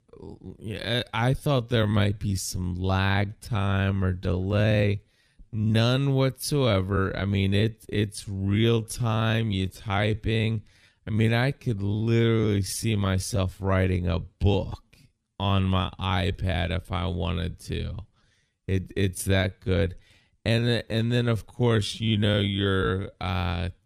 i thought there might be some lag time or delay none whatsoever i mean it, it's real time you're typing i mean i could literally see myself writing a book on my iPad, if I wanted to, it, it's that good. And and then of course you know your uh,